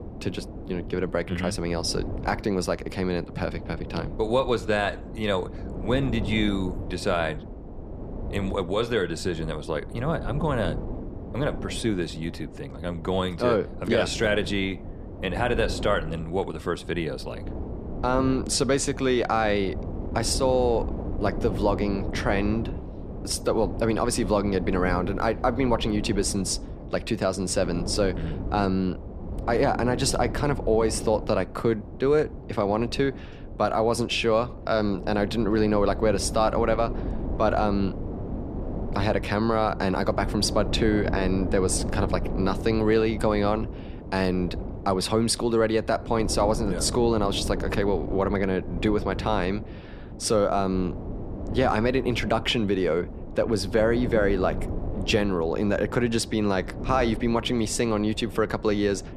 to just you know give it a break and mm-hmm. try something else. So acting was like it came in at the perfect perfect time. But what was that? You know, when did you decide? And was there a decision that was like, you know what, I'm going to I'm going to pursue this YouTube thing. Like I'm going to oh, I've yeah. got a strategy. And how did that start? And then what were the first videos like? Um so basically I I saw like the vlogging trend well I mean obviously vlogging had been around and I I've been watching YouTubers since like 2007 so mm. um I yeah and I just I kind of always thought that I could do it if I wanted to but I wasn't sure um and I didn't really know like where to start or whatever but um I had a camera and I got back from Spud 2 and there was kind of like nothing really going on and I was homeschooled already at that point. So I wasn't yeah. at school. And I was just like, okay, well, what am I gonna do with my time? So um yeah, I made an introduction video that was very, very like general, in that it could have just been like, hi, you've been watching me sing on YouTube for a couple of years,